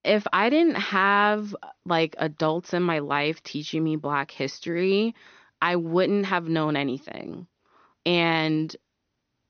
If I didn't have like adults in my life teaching me Black history, I wouldn't have known anything. And